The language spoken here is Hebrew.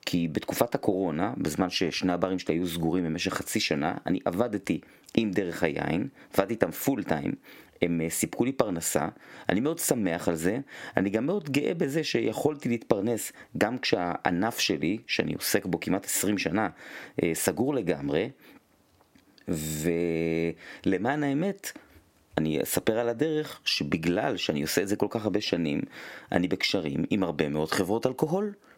כי בתקופת הקורונה, בזמן ששני הברים שלי היו סגורים במשך חצי שנה, אני עבדתי עם דרך היין, עבדתי איתם פול טיים, הם סיפקו לי פרנסה, אני מאוד שמח על זה, אני גם מאוד גאה בזה שיכולתי להתפרנס גם כשהענף שלי, שאני עוסק בו כמעט עשרים שנה, סגור לגמרי. ולמען האמת, אני אספר על הדרך שבגלל שאני עושה את זה כל כך הרבה שנים, אני בקשרים עם הרבה מאוד חברות אלכוהול,